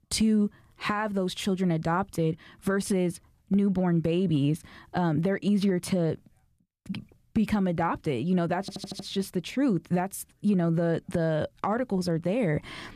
to have those children adopted versus newborn babies. Um, they're easier to become adopted you know that's just the truth that's you know the the articles are there